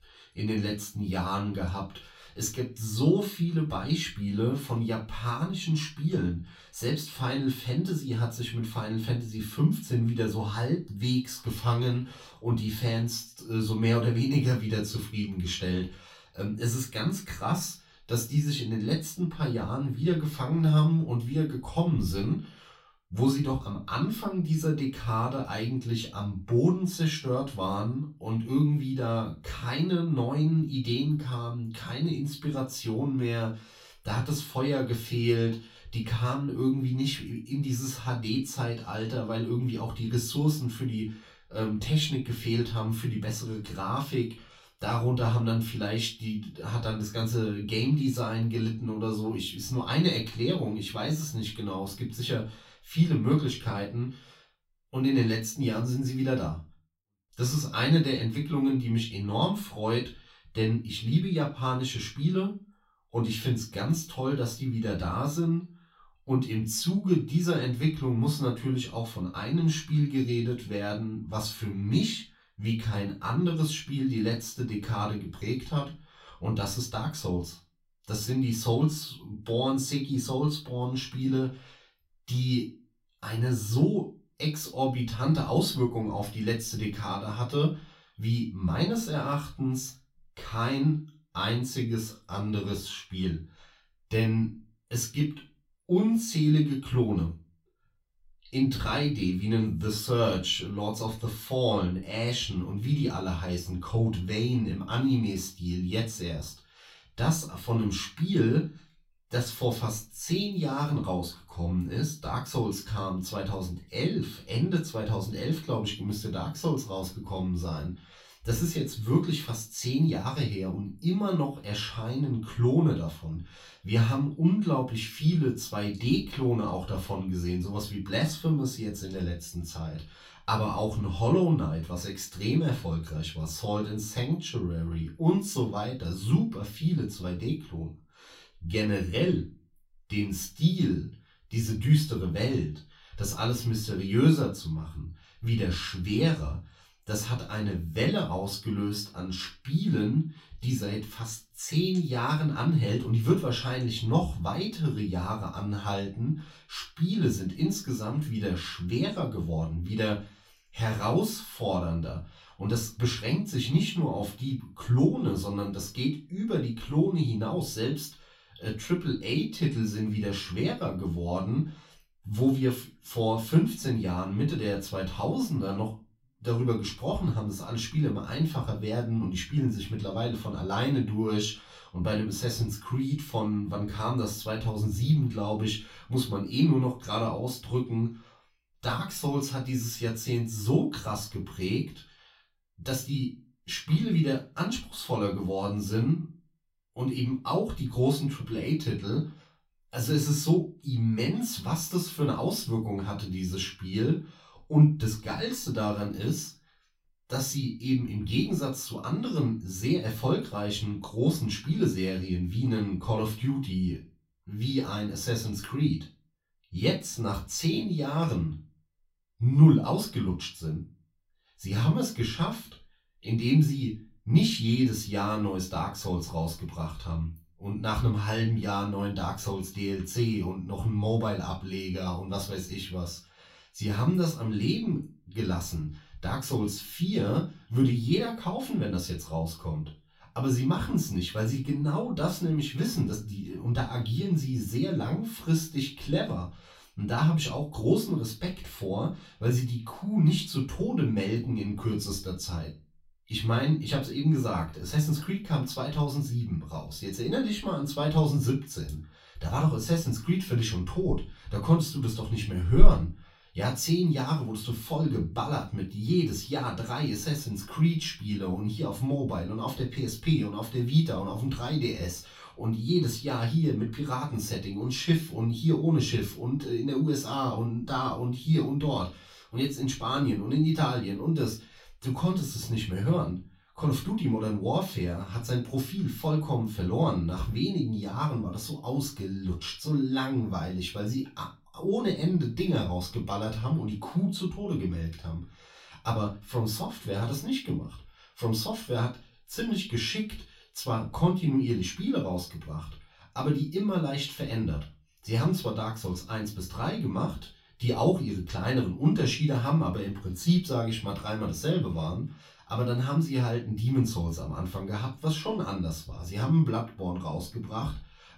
in den letzten Jahren gehabt. Es gibt so viele Beispiele von japanischen Spielen. Selbst Final Fantasy hat sich mit Final Fantasy 15 wieder so halbwegs gefangen und die Fans so mehr oder weniger wieder zufriedengestellt. Es ist ganz krass, dass die sich in den letzten paar Jahren wieder gefangen haben und wieder gekommen sind wo sie doch am Anfang dieser Dekade eigentlich am Boden zerstört waren und irgendwie da keine neuen Ideen kamen, keine Inspiration mehr, da hat das Feuer gefehlt, die kamen irgendwie nicht in dieses HD Zeitalter, weil irgendwie auch die Ressourcen für die Technik gefehlt haben für die bessere Grafik. Darunter haben dann vielleicht die, hat dann das ganze Game Design gelitten oder so. Ich, ist nur eine Erklärung, ich weiß es nicht genau. Es gibt sicher viele Möglichkeiten. Und in den letzten Jahren sind sie wieder da. Das ist eine der Entwicklungen, die mich enorm freut, denn ich liebe japanische Spiele und ich finde es ganz toll, dass die wieder da sind. Und im Zuge dieser Entwicklung muss natürlich auch von einem Spiel geredet werden, was für mich wie kein anderes Spiel die letzte Dekade geprägt hat, und das ist Dark Souls. Das sind die Souls, Born, Seki Souls, Born Spiele, die eine so exorbitante Auswirkung auf die letzte Dekade hatte, wie meines Erachtens kein einziges anderes Spiel. Denn es gibt Unzählige Klone. In 3D, wie in The Search, Lords of the Fallen, Ashen und wie die alle heißen, Code Vane im Anime-Stil, jetzt erst. Das von einem Spiel das vor fast zehn Jahren rausgekommen ist. Dark Souls kam 2011. Ende 2011 glaube ich, müsste Dark Souls rausgekommen sein. Das ist jetzt wirklich fast zehn Jahre her und immer noch erscheinen Klone davon. Wir haben unglaublich viele 2D-Klone auch davon gesehen, sowas wie Blasphemous jetzt in der letzten Zeit, aber auch ein Hollow Knight, was extrem erfolgreich war, Salt and Sanctuary und so weiter. Super viele 2D-Klone generell den Stil, diese düstere Welt, das alles mysteriöser zu machen, wieder schwerer, das hat eine Welle ausgelöst an Spielen, die seit fast zehn Jahren anhält und die wird wahrscheinlich noch weitere Jahre anhalten, Spiele sind insgesamt wieder schwerer geworden, wieder herausfordernder, und das beschränkt sich nicht nur auf die Klone, sondern das geht über die Klone hinaus, selbst A AAA-Titel sind wieder schwerer geworden, wo wir f- vor 15 Jahren Mitte der 2000er noch darüber gesprochen haben, dass alle Spiele immer einfacher werden und die spielen sich mittlerweile von alleine durch und bei einem Assassin's Creed von wann kam das 2007, glaube ich, muss man eh nur noch gerade ausdrücken, Dark Souls hat dieses Jahrzehnt so krass geprägt, dass die Spiele wieder anspruchsvoller geworden sind und eben auch die großen AAA-Titel, also es ist so immens, was das für eine Auswirkung hatte, dieses Spiel, und das Geilste daran ist, dass sie eben im Gegensatz zu anderen sehr erfolgreichen großen Spieleserien, wie einen Call of Duty, wie ein Assassin's Creed, jetzt nach zehn Jahren null ausgelutscht sind. Sie haben es geschafft, indem sie nicht jedes Jahr neues Dark Souls rausgebracht haben. Und nach einem halben Jahr neuen Dark Souls DLC und noch ein Mobile Ableger und was weiß ich was. Sie haben das am Leben gelassen. Dark Souls 4 würde jeder kaufen, wenn das jetzt rauskommt. Aber sie machen es nicht, weil sie genau das nämlich wissen, dass die, und da agieren sie sehr langfristig clever. Und da habe ich auch großen Respekt vor, weil sie die Kuh nicht zu Tode melken in kürzester Zeit. Ich meine, ich hab's eben gesagt, Assassin's Creed kam 2007 raus. Jetzt erinnere dich mal an 2017. Da war doch Assassin's Creed für dich schon tot. Da konntest du das doch nicht mehr hören. Ja, zehn Jahre wurdest du voll geballert mit jedes Jahr drei Assassin's Creed-Spiele und hier auf Mobile und auf der PSP und auf der Vita und auf dem 3DS und jedes Jahr hier mit Piratensetting und Schiff und hier ohne Schiff und in der USA und da und hier und dort und jetzt in Spanien und in Italien und das. Du konntest es nicht mehr hören. Call of Duty Modern Warfare hat sein Profil vollkommen verloren. Nach wenigen Jahren war das so ausgelutscht, so langweilig, weil sie a- ohne Ende Dinger rausgeballert haben und die Kuh zu Tode gemelkt haben. Aber From Software hat das nicht gemacht. From Software hat ziemlich geschickt zwar kontinuierlich Spiele rausgebracht, aber die immer leicht verändert. Sie haben zwar Dark Souls 1 bis 3 gemacht, die auch ihre kleineren Unterschiede haben, aber im Prinzip sage ich mal dreimal dasselbe waren. Aber dann haben sie halt ein Demon's Souls am Anfang gehabt, was schon anders war. Sie haben einen Bloodborne rausgebracht,